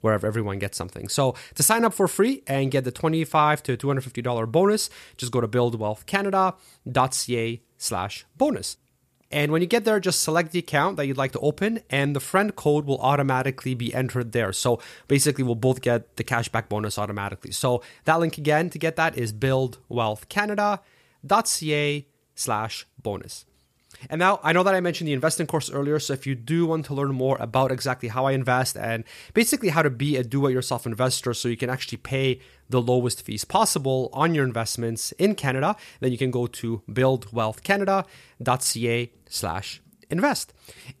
where everyone gets something. So to sign up for free and get the 25 to $250 bonus, just go to buildwealthcanada.ca slash bonus. And when you get there, just select the account that you'd like to open and the friend code will automatically be entered there. So basically we'll both get the cashback bonus automatically. So that link again to get that is buildwealthcanada.ca slash bonus. And now I know that I mentioned the investing course earlier. So if you do want to learn more about exactly how I invest and basically how to be a do-it-yourself investor so you can actually pay the lowest fees possible on your investments in Canada, then you can go to buildwealthcanada.ca/slash invest.